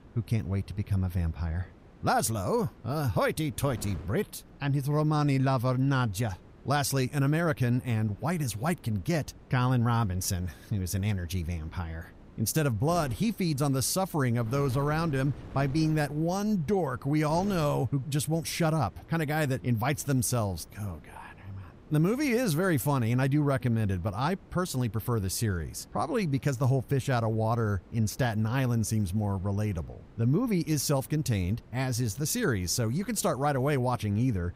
who can't wait to become a vampire. Laszlo, a hoity toity Brit, and his Romani lover, Nadja. Lastly, an American and white as white can get, Colin Robinson, who is an energy vampire. Instead of blood, he feeds on the suffering of those around him by being that one dork we all know who just won't shut up. The kind of guy that invites themselves. Oh, God. I'm the movie is very funny and I do recommend it, but I personally prefer the series. Probably because the whole fish out of water in Staten Island seems more relatable. The movie is self contained, as is the series, so you can start right away watching either